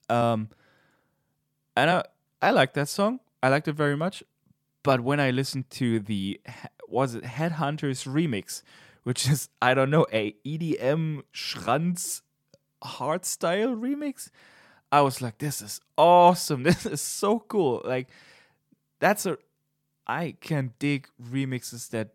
Um, and I I like that song. I liked it very much. But when I listened to the was it Headhunter's remix, which is I don't know a EDM Schranz hard style remix? I was like, this is awesome. This is so cool. Like that's a I can dig remixes that